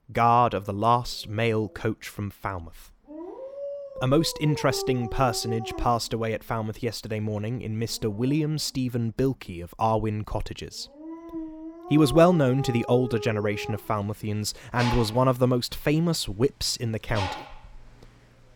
guard of the last mail coach from Falmouth. A most interesting personage passed away at Falmouth yesterday morning in Mr. William Stephen Bilkey of Arwyn Cottages. He was well known to the older generation of Falmouthians and was one of the most famous whips in the county.